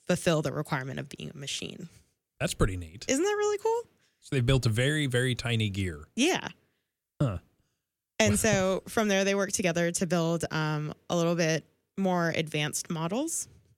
fulfill the requirement of being a machine. That's pretty neat. Isn't that really cool? So they built a very, very tiny gear. Yeah. Huh. And wow. so from there they worked together to build, um, a little bit more advanced models.